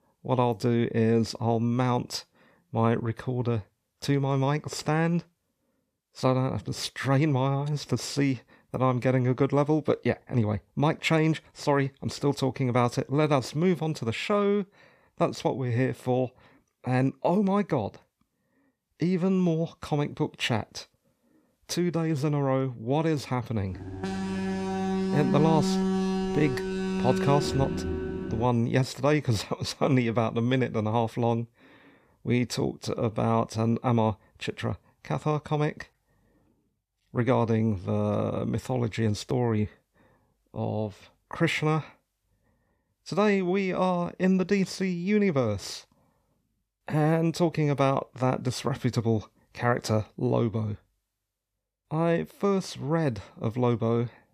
what I'll do is, I'll mount my recorder to my mic stand so I don't have to strain my eyes to see that I'm getting a good level. But yeah, anyway, mic change. Sorry, I'm still talking about it. Let us move on to the show. That's what we're here for. And oh my God, even more comic book chat. Two days in a row, what is happening? In the last big podcast, not the one yesterday, because that was only about a minute and a half long, we talked about an Amar Chitra Kathar comic regarding the mythology and story of Krishna. Today we are in the DC Universe and talking about that disreputable character Lobo. I first read of Lobo